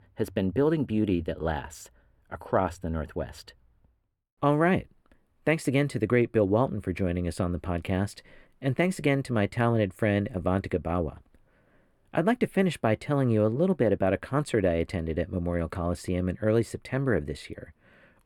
has been building beauty that lasts across the Northwest alright thanks again to the great bill walton for joining us on the podcast and thanks again to my talented friend avantika bawa i'd like to finish by telling you a little bit about a concert i attended at memorial coliseum in early september of this year